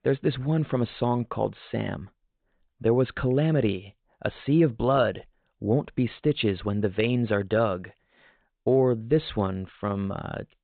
There's this one from a song called Sam There Was Calamity, a Sea of Blood, Won't Be Stitches When the Veins Are Dug. Or this one from, uh,